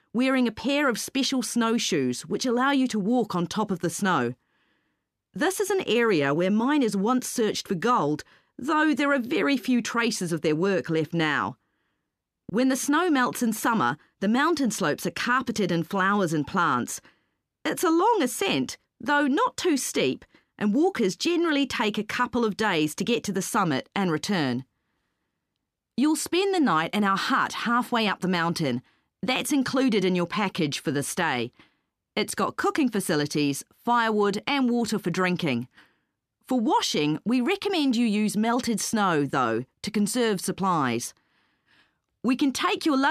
wearing a pair of special snowshoes which allow you to walk on top of the snow. This is an area where miners once searched for gold, though there are very few traces of their work left now. When the snow melts in summer, the mountain slopes are carpeted in flowers and plants. It's a long ascent, though not too steep, and walkers generally take a couple of days to get to the summit and return. You'll spend the night in our hut halfway up the mountain. That's included in your package for the stay. It's got cooking facilities, firewood, and water for drinking. For washing, we recommend you use melted snow, though, to conserve supplies. We can take your